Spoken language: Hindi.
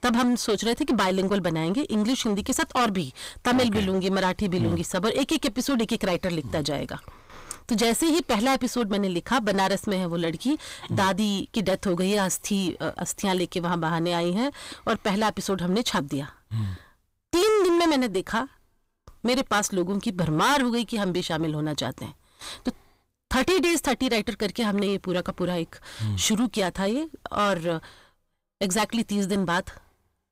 तब हम सोच रहे थे कि जाएगा तो जैसे ही पहला एपिसोड मैंने लिखा बनारस में है वो लड़की दादी की डेथ हो गई अस्थिया लेके वहां बहाने आई हैं और पहला एपिसोड हमने छाप दिया तीन दिन में मैंने देखा मेरे पास लोगों की भरमार हो गई कि हम भी शामिल होना चाहते हैं तो थर्टी डेज थर्टी राइटर करके हमने ये पूरा का पूरा एक hmm. शुरू किया था ये और एग्जैक्टली exactly तीस दिन बाद